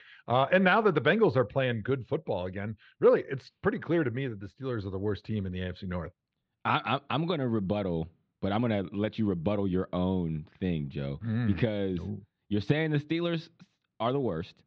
Uh, and now that the Bengals are playing good football again, really, it's pretty clear to me that the Steelers are the worst team in the AFC North. I, I'm going to rebuttal, but I'm going to let you rebuttal your own thing, Joe, because you're saying the Steelers are the worst,